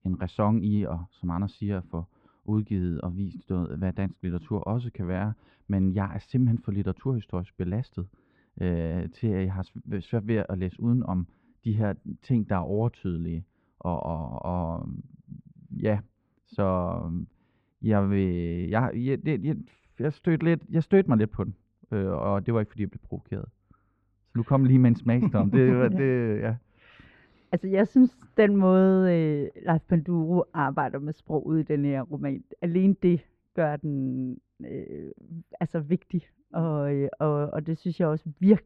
en raison i, og som andre siger, at få udgivet og vist noget, hvad dansk litteratur også kan være. Men jeg er simpelthen for litteraturhistorisk belastet øh, til, at jeg har svært ved at læse uden om de her ting, der er overtydelige. Og, og, og ja, så jeg vil, jeg, jeg, jeg, stødte lidt, jeg stødte mig lidt på den, øh, og det var ikke fordi, jeg blev provokeret. Så nu kom lige min smagsdom. det det, ja. Altså jeg synes, den måde øh, Leif Panduro arbejder med sprog ud i den her roman, alene det gør den øh, altså vigtig, og, øh, og, og det synes jeg også